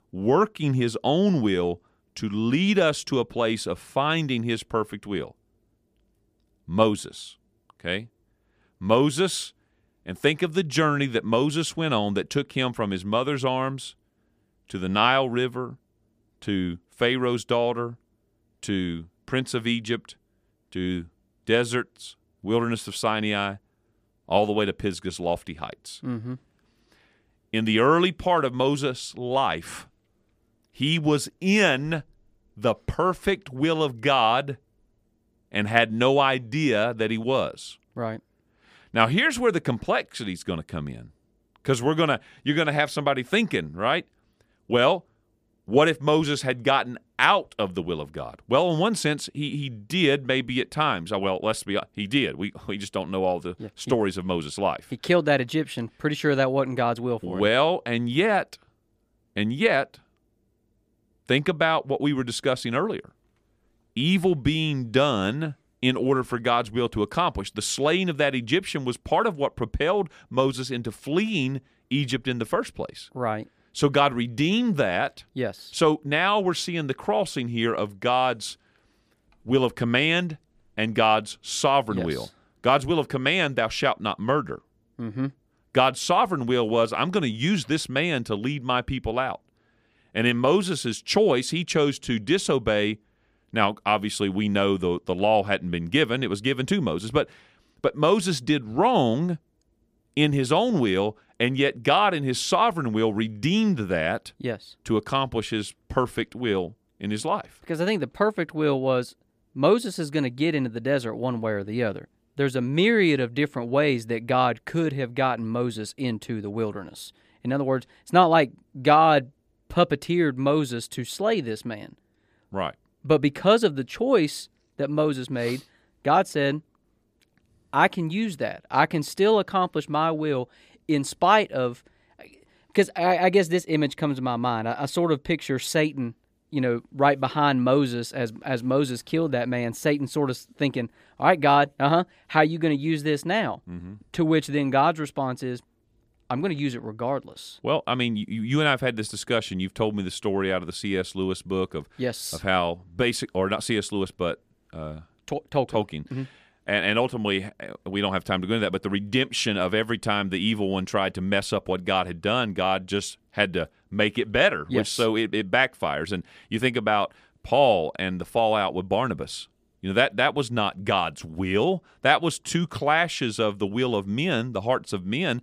working his own will to lead us to a place of finding his perfect will. Moses, okay? Moses and think of the journey that Moses went on that took him from his mother's arms to the Nile River, to Pharaoh's daughter, to prince of Egypt, to deserts, wilderness of sinai all the way to pisgah's lofty heights mm-hmm. in the early part of moses' life he was in the perfect will of god and had no idea that he was. right now here's where the complexity is going to come in because we're going to you're going to have somebody thinking right well. What if Moses had gotten out of the will of God? Well, in one sense, he he did maybe at times. Well, let's be honest, he did. We we just don't know all the yeah, stories he, of Moses' life. He killed that Egyptian. Pretty sure that wasn't God's will for well, him. Well, and yet, and yet, think about what we were discussing earlier: evil being done in order for God's will to accomplish. The slaying of that Egyptian was part of what propelled Moses into fleeing Egypt in the first place. Right so god redeemed that yes so now we're seeing the crossing here of god's will of command and god's sovereign yes. will god's will of command thou shalt not murder mm-hmm. god's sovereign will was i'm going to use this man to lead my people out and in moses' choice he chose to disobey now obviously we know the, the law hadn't been given it was given to moses but but moses did wrong in his own will and yet, God, in His sovereign will, redeemed that yes. to accomplish His perfect will in His life. Because I think the perfect will was Moses is going to get into the desert one way or the other. There's a myriad of different ways that God could have gotten Moses into the wilderness. In other words, it's not like God puppeteered Moses to slay this man. Right. But because of the choice that Moses made, God said, I can use that, I can still accomplish my will. In spite of, because I guess this image comes to my mind. I sort of picture Satan, you know, right behind Moses as as Moses killed that man. Satan sort of thinking, All right, God, uh huh, how are you going to use this now? Mm-hmm. To which then God's response is, I'm going to use it regardless. Well, I mean, you and I have had this discussion. You've told me the story out of the C.S. Lewis book of, yes. of how basic, or not C.S. Lewis, but uh, Tol- Tolkien. Tolkien. Mm-hmm and ultimately we don't have time to go into that but the redemption of every time the evil one tried to mess up what God had done God just had to make it better yes which, so it, it backfires and you think about Paul and the fallout with Barnabas you know that that was not God's will that was two clashes of the will of men the hearts of men